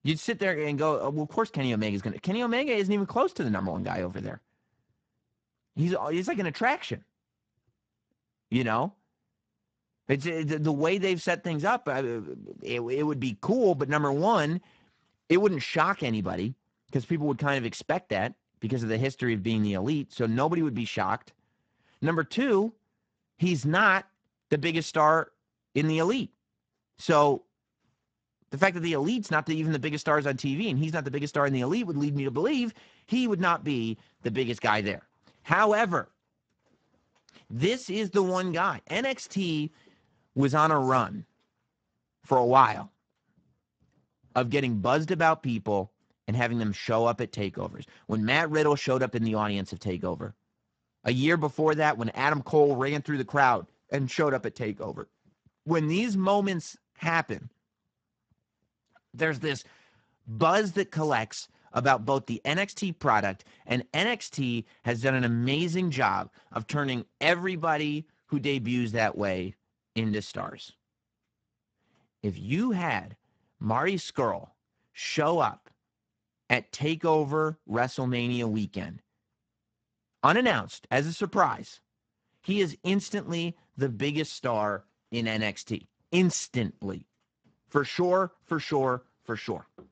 You'd sit there and go, oh, well of course Kenny Omega is going to Kenny Omega isn't even close to the number 1 guy over there. He's he's like an attraction. You know? It's the way they've set things up, it it would be cool, but number 1, it wouldn't shock anybody cuz people would kind of expect that because of the history of being the elite, so nobody would be shocked. Number 2, he's not the biggest star in the elite. So the fact that the elite's not the, even the biggest stars on TV and he's not the biggest star in the elite would lead me to believe he would not be the biggest guy there. However, this is the one guy. NXT was on a run for a while of getting buzzed about people and having them show up at takeovers. When Matt Riddle showed up in the audience of Takeover, a year before that, when Adam Cole ran through the crowd and showed up at Takeover, when these moments happen, there's this buzz that collects about both the NXT product and NXT has done an amazing job of turning everybody who debuts that way into stars. If you had Marty Scurll show up at Takeover WrestleMania weekend unannounced as a surprise, he is instantly the biggest star in NXT, instantly. For sure, for sure, for sure.